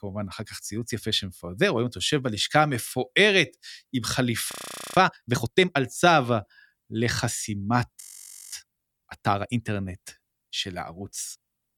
אחר כך ציוץ יפה שמפוארת, רואים אותו יושב בלשכה המפוארת, עם חליפה, וחותם על צו לחסימת אתר האינטרנט. של הערוץ.